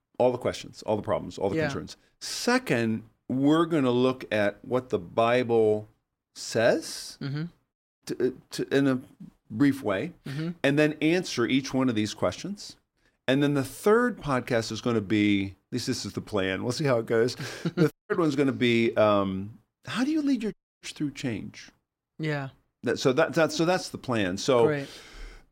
all the questions all the problems all the yeah. concerns second. We're gonna look at what the Bible says mm-hmm. to, to, in a brief way mm-hmm. and then answer each one of these questions, and then the third podcast is going to be at least this is the plan we'll see how it goes. The third one's gonna be um, how do you lead your church through change yeah that, so that's that, so that's the plan so great.